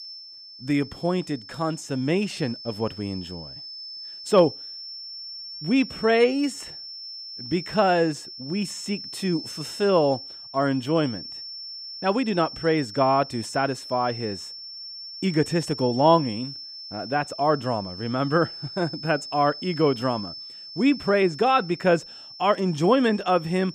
the appointed consummation of what we enjoy. So we praise. Because we seek to fulfill our enjoyment. Now, we do not praise God to satisfy his egotistical longing. Uh, that's our drama, remember? that's our ego drama. We praise God because our enjoyment of him